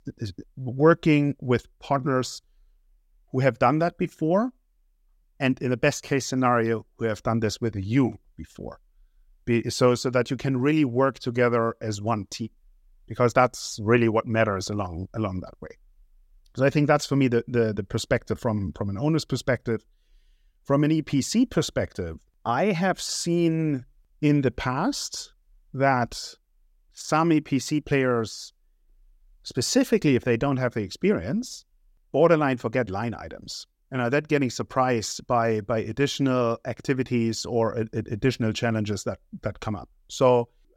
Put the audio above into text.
working with partners who have done that before, and in the best case scenario, who have done this with you before, Be, so, so that you can really work together as one team, because that's really what matters along, along that way. so i think that's for me the, the, the perspective from, from an owner's perspective. From an EPC perspective, I have seen in the past that some EPC players, specifically if they don't have the experience, borderline forget line items. And are that getting surprised by, by additional activities or a, a, additional challenges that, that come up? So